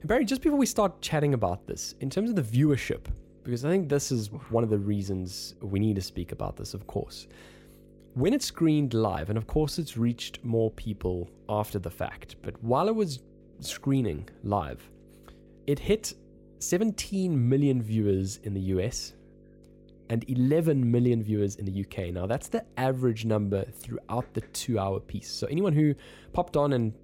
And Barry, just before we start chatting about this, in terms of the viewership, because I think this is one of the reasons we need to speak about this, of course. When it's screened live, and of course, it's reached more people after the fact, but while it was screening live, it hit 17 million viewers in the US and 11 million viewers in the UK. Now, that's the average number throughout the two hour piece. So, anyone who popped on and